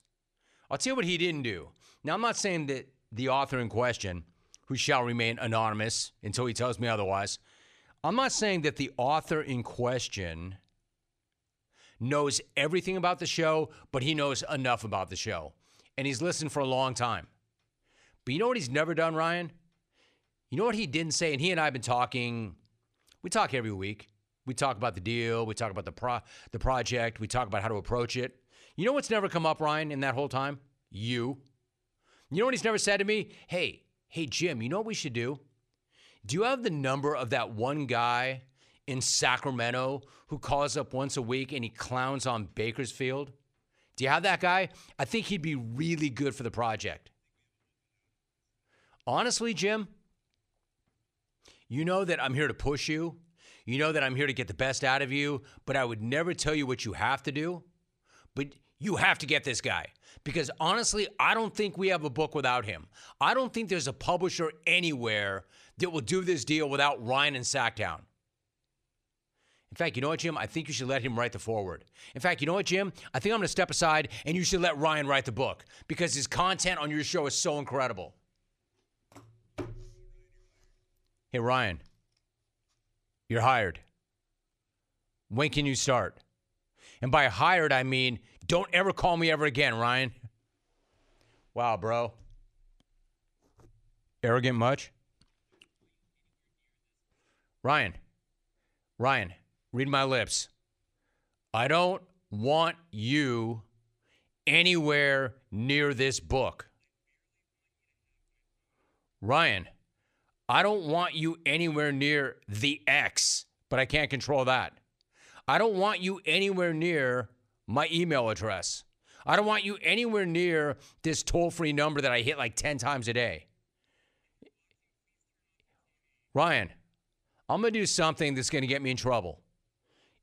tell you what he didn't do. Now, I'm not saying that the author in question, who shall remain anonymous until he tells me otherwise, I'm not saying that the author in question knows everything about the show, but he knows enough about the show. And he's listened for a long time. But you know what he's never done, Ryan? You know what he didn't say? And he and I have been talking. We talk every week. We talk about the deal. We talk about the pro the project. We talk about how to approach it. You know what's never come up, Ryan, in that whole time? You. You know what he's never said to me? Hey, hey, Jim, you know what we should do? Do you have the number of that one guy in Sacramento who calls up once a week and he clowns on Bakersfield? Do you have that guy? I think he'd be really good for the project. Honestly, Jim. You know that I'm here to push you. You know that I'm here to get the best out of you, but I would never tell you what you have to do. But you have to get this guy because honestly, I don't think we have a book without him. I don't think there's a publisher anywhere that will do this deal without Ryan and Sackdown. In fact, you know what, Jim? I think you should let him write the forward. In fact, you know what, Jim? I think I'm going to step aside and you should let Ryan write the book because his content on your show is so incredible. Hey, Ryan, you're hired. When can you start? And by hired, I mean don't ever call me ever again, Ryan. Wow, bro. Arrogant much? Ryan, Ryan, read my lips. I don't want you anywhere near this book. Ryan. I don't want you anywhere near the X, but I can't control that. I don't want you anywhere near my email address. I don't want you anywhere near this toll free number that I hit like 10 times a day. Ryan, I'm going to do something that's going to get me in trouble.